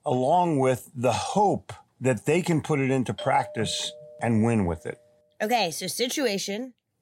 along with the hope. That they can put it into practice and win with it. Okay, so situation,